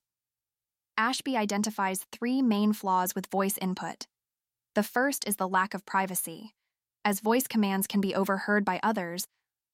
Ashby identifies three main flaws with voice input. The first is the lack of privacy, as voice commands can be overheard by others